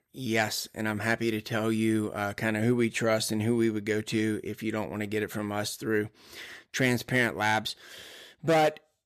Yes, and I'm happy to tell you uh, kind of who we trust and who we would go to if you don't want to get it from us through Transparent Labs. But